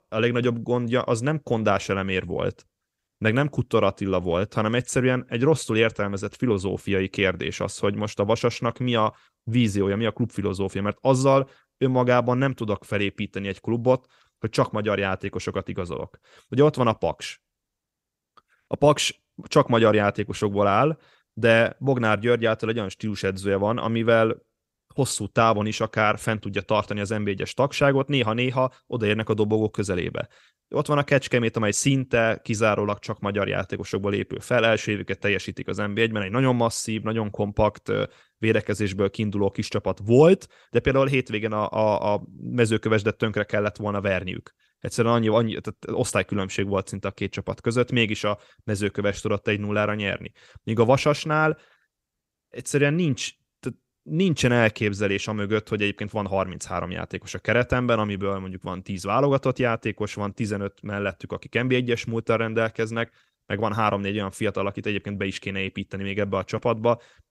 a legnagyobb gondja, az nem kondás elemér volt. Meg nem Kutoratilla volt, hanem egyszerűen egy rosszul értelmezett filozófiai kérdés az, hogy most a Vasasnak mi a víziója, mi a klubfilozófia. Mert azzal önmagában nem tudok felépíteni egy klubot, hogy csak magyar játékosokat igazolok. Ugye ott van a Paks. A Paks csak magyar játékosokból áll, de Bognár György által egy olyan stílusedzője van, amivel hosszú távon is akár fent tudja tartani az NB1-es tagságot, néha-néha odaérnek a dobogók közelébe. Ott van a kecskemét, amely szinte kizárólag csak magyar játékosokból épül fel, első évüket teljesítik az NB1-ben, egy nagyon masszív, nagyon kompakt védekezésből kiinduló kis csapat volt, de például a hétvégén a, a, a mezőkövesdet tönkre kellett volna verniük. Egyszerűen annyi, annyi tehát osztálykülönbség volt szinte a két csapat között, mégis a mezőköves tudott egy nullára nyerni. Míg a Vasasnál egyszerűen nincs nincsen elképzelés a mögött, hogy egyébként van 33 játékos a keretemben, amiből mondjuk van 10 válogatott játékos, van 15 mellettük, akik nb 1 es múlttal rendelkeznek, meg van 3-4 olyan fiatal, akit egyébként be is kéne építeni még ebbe a csapatba.